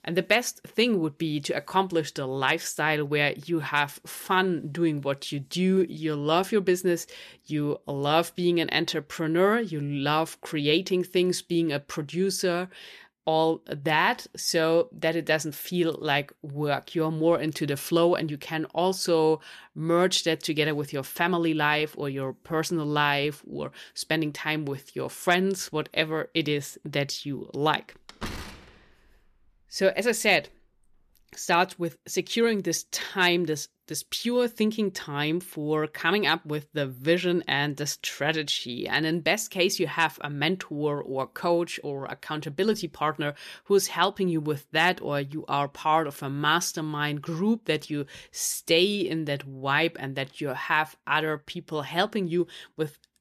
And the best thing would be to accomplish the lifestyle where you have fun doing what you do. You love your business. You love being an entrepreneur. You love creating things, being a producer. All that so that it doesn't feel like work. You're more into the flow, and you can also merge that together with your family life or your personal life or spending time with your friends, whatever it is that you like. So, as I said, Starts with securing this time, this, this pure thinking time for coming up with the vision and the strategy. And in best case, you have a mentor or coach or accountability partner who is helping you with that, or you are part of a mastermind group that you stay in that vibe and that you have other people helping you with